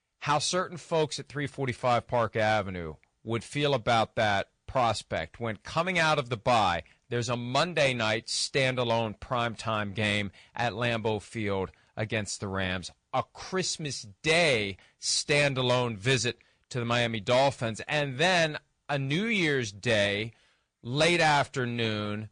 how certain folks at 345 Park Avenue would feel about that prospect when coming out of the bye? There's a Monday night standalone primetime game at Lambeau Field against the Rams, a Christmas Day standalone visit to the Miami Dolphins, and then a New Year's Day late afternoon